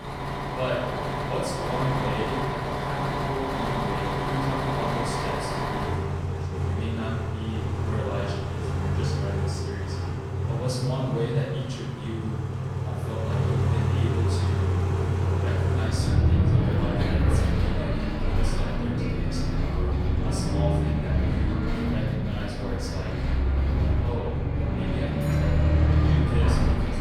but what's one way, like a practical one way, if we're talking about those steps to be countercultural? We may not be where Elijah is and we're just starting this series, but what's one way that each of you have felt like you've been able to or recognize certain things in your life that it's like, maybe I need to take a step there to take a stand? Or a small thing that you recognize where it's like, oh, maybe I need to. Do this because